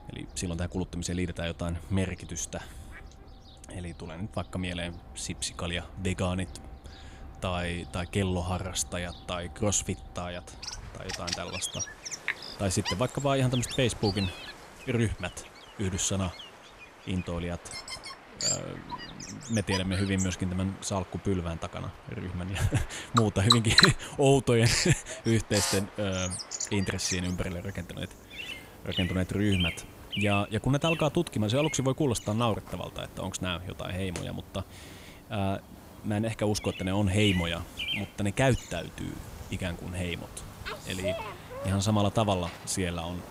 Eli silloin tähän kuluttamiseen liitetään jotain merkitystä. Eli tulee nyt vaikka mieleen sipsikalia, vegaanit tai, tai kelloharrastajat tai crossfittaajat tai jotain tällaista. Tai sitten vaikkapa ihan tämmöiset Facebookin ryhmät, yhdyssana, intoilijat, me tiedämme hyvin myöskin tämän salkkupylvän takana ryhmän ja muuta hyvinkin outojen yhteisten intressien ympärille rakentuneet, rakentuneet ryhmät. Ja, ja kun ne alkaa tutkimaan, se aluksi voi kuulostaa naurettavalta, että onko nämä jotain heimoja, mutta ää, mä en ehkä usko, että ne on heimoja, mutta ne käyttäytyy ikään kuin heimot. Eli ihan samalla tavalla siellä on,